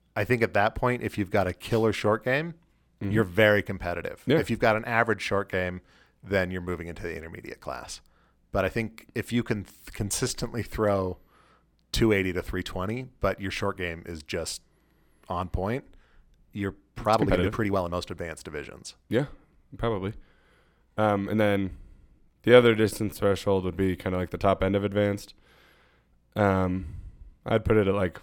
I think at that point, if you've got a killer short game, mm-hmm. you're very competitive. Yeah. If you've got an average short game, then you're moving into the intermediate class. But I think if you can th- consistently throw 280 to 320, but your short game is just on point, you're probably going to do pretty well in most advanced divisions. Yeah, probably. Um, and then the other distance threshold would be kind of like the top end of advanced. Um, I'd put it at like